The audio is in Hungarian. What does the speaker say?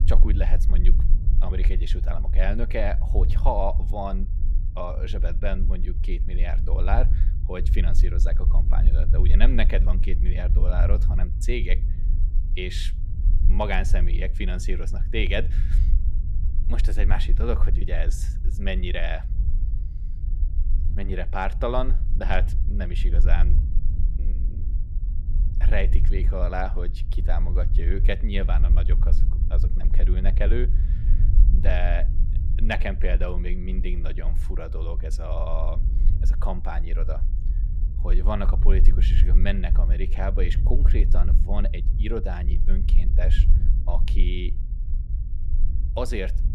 csak úgy lehetsz mondjuk Amerikai Egyesült Államok elnöke, hogyha van a zsebedben mondjuk két milliárd dollár, hogy finanszírozzák a kampányodat. De ugye nem neked van két milliárd dollárot, hanem cégek és magánszemélyek finanszíroznak téged. Most ez egy másik dolog, hogy ugye ez, ez mennyire mennyire pártalan, de hát nem is igazán rejtik véka alá, hogy kitámogatja őket. Nyilván a nagyok azok, azok nem kerülnek elő, de nekem például még mindig nagyon fura dolog ez a, ez a hogy vannak a politikus, akik mennek Amerikába, és konkrétan van egy irodányi önkéntes, aki azért